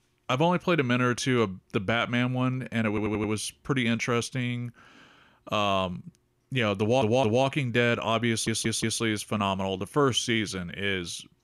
I've only played a minute or two of the Batman one, and it was pretty interesting. Um you know the walking dead obviously is phenomenal the first season is